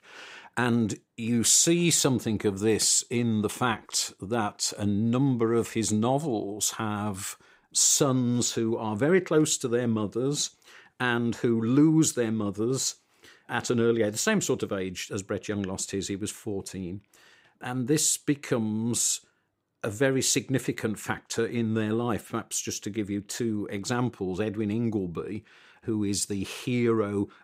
And you see something of this in the fact that a number of his novels have sons who are very close to their mothers and who lose their mothers. At an early age, the same sort of age as Brett Young lost his, he was 14. And this becomes a very significant factor in their life. Perhaps just to give you two examples Edwin Ingleby, who is the hero